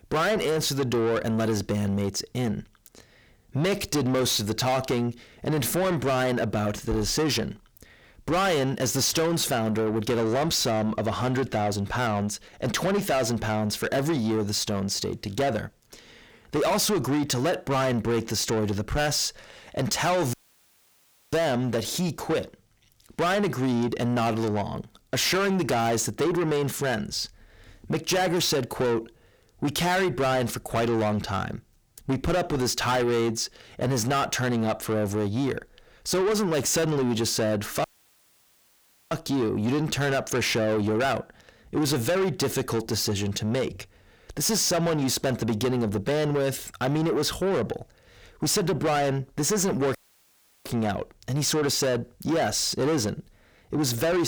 Brian answered the door and let his bandmates in. Mick did most of the talking and informed Brian about the decision. Brian, as the Stones' founder, would get a lump sum of 100,000 pounds and 20,000 pounds for every year the Stones stayed together. They also agreed to let Brian break the story to the press and tell them that he quit. Brian agreed and nodded along, assuring the guys that they'd remain friends. Mick Jagger said, quote, We carried Brian for quite a long time. We put up with his tirades and his not turning up for over a year. So it wasn't like suddenly we just said, "Fuck you, you didn't turn up for a show, you're out." It was a very difficult decision to make. This is someone you spent the beginning of the band with. I mean, it was horrible. We said to Brian, "This isn't working out." And he sort of said, "Yes, it isn't." It was very